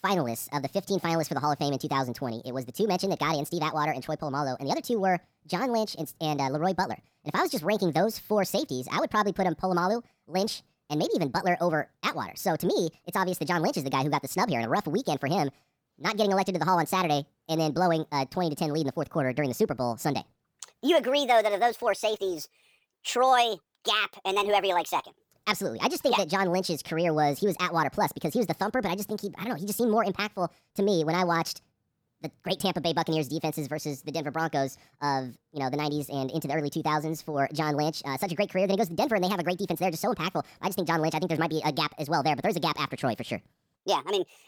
finalists of the fifteen finalists for the Hall of Fame in two thousand twenty, it was the two mentioned that got in: Steve Atwater and Troy Polamalu, and the other two were John Lynch and, and uh, Leroy Butler. And if I was just ranking those four safeties, I would probably put them Polamalu, Lynch, and maybe even Butler over. Atwater. So to me, it's obvious that John Lynch is the guy who got the snub here and a rough weekend for him, not getting elected to the hall on Saturday and then blowing a 20 to 10 lead in the fourth quarter during the Super Bowl Sunday. You agree, though, that of those four safeties, Troy, Gap, and then whoever you like second. Absolutely. I just think yeah. that John Lynch's career was, he was Atwater plus because he was the thumper, but I just think he, I don't know, he just seemed more impactful to me when I watched the great tampa bay buccaneers defenses versus the denver broncos of you know the 90s and into the early 2000s for john lynch uh, such a great career then he goes to denver and they have a great defense there just so impactful i just think john lynch i think there's might be a gap as well there but there's a gap after troy for sure yeah i mean